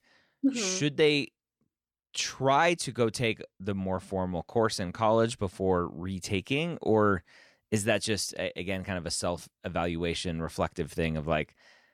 Should they try to go take the more formal course in college before retaking or is that just again kind of a self-evaluation reflective thing of like